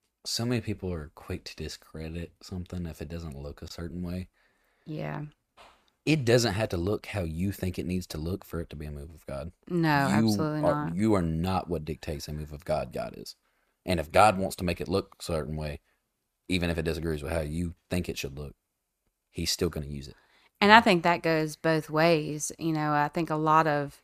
so many people are quick to discredit something if it doesn't look a certain way. Yeah. It doesn't have to look how you think it needs to look for it to be a move of God. No, you absolutely are, not. You are not what dictates a move of God God is. And if God wants to make it look a certain way, even if it disagrees with how you think it should look, he's still going to use it. And I think that goes both ways. You know, I think a lot of